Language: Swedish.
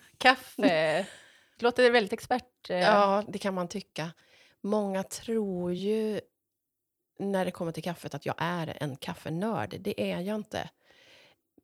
kaffe. låter låter väldigt expert. Äh. Ja, det kan man tycka. Många tror ju, när det kommer till kaffet, att jag är en kaffenörd. Det är jag inte.